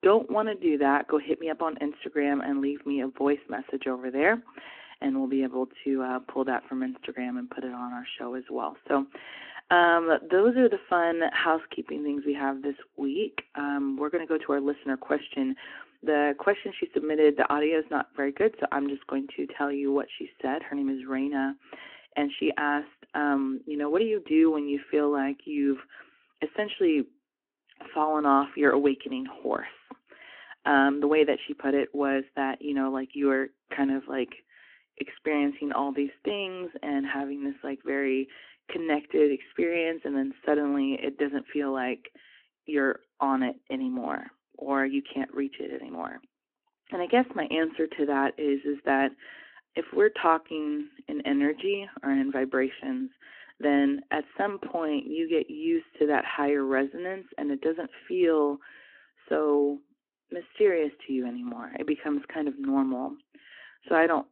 don't want to do that, go hit me up on Instagram and leave me a voice message over there. And we'll be able to uh, pull that from Instagram and put it on our show as well. So, um, those are the fun housekeeping things we have this week. Um, we're going to go to our listener question the question she submitted the audio is not very good so i'm just going to tell you what she said her name is reina and she asked um you know what do you do when you feel like you've essentially fallen off your awakening horse um the way that she put it was that you know like you're kind of like experiencing all these things and having this like very connected experience and then suddenly it doesn't feel like you're on it anymore or you can't reach it anymore. And I guess my answer to that is is that if we're talking in energy or in vibrations, then at some point you get used to that higher resonance and it doesn't feel so mysterious to you anymore. It becomes kind of normal. So I don't